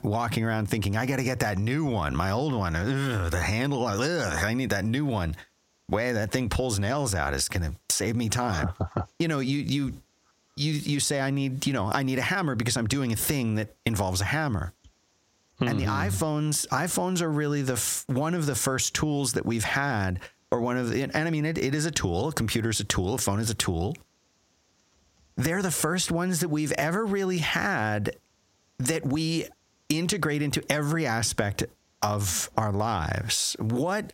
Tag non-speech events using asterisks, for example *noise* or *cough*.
walking around thinking i got to get that new one my old one ugh, the handle ugh, i need that new one the way that thing pulls nails out is going to save me time *laughs* you know you, you you you say i need you know i need a hammer because i'm doing a thing that involves a hammer Mm-hmm. And the iPhones, iPhones are really the, f- one of the first tools that we've had or one of the, and I mean, it, it is a tool, a computer is a tool, a phone is a tool. They're the first ones that we've ever really had that we integrate into every aspect of our lives. What